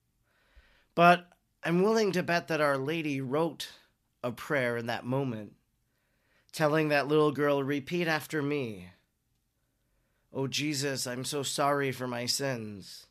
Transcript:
But I'm willing to bet that Our Lady wrote a prayer in that moment telling that little girl repeat after me oh jesus i'm so sorry for my sins